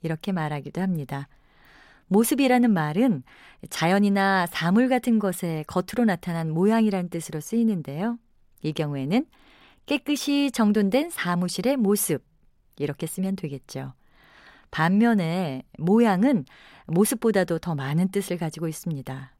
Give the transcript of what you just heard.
이렇게 말하기도 합니다. 모습이라는 말은 자연이나 사물 같은 것의 겉으로 나타난 모양이란 뜻으로 쓰이는데요. 이 경우에는 깨끗이 정돈된 사무실의 모습 이렇게 쓰면 되겠죠. 반면에 모양은 모습보다도 더 많은 뜻을 가지고 있습니다.